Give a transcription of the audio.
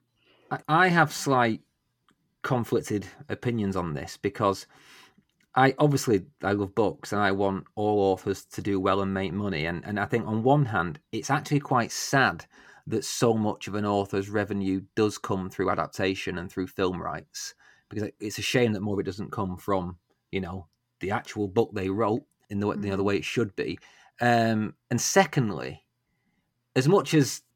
I have slight conflicted opinions on this because I obviously I love books and I want all authors to do well and make money. And and I think on one hand it's actually quite sad that so much of an author's revenue does come through adaptation and through film rights because it's a shame that more of it doesn't come from you know the actual book they wrote in the way, you know, the way it should be um, and secondly as much as